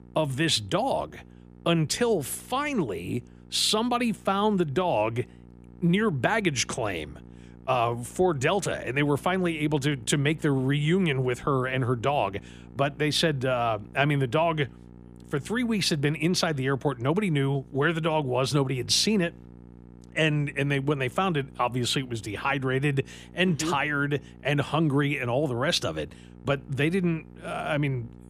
of this dog, until finally somebody found the dog near baggage claim uh, for Delta, and they were finally able to to make the reunion with her and her dog. But they said, uh, I mean, the dog for three weeks had been inside the airport. Nobody knew where the dog was. Nobody had seen it. And, and they when they found it, obviously it was dehydrated and mm-hmm. tired and hungry and all the rest of it. But they didn't. Uh, I mean,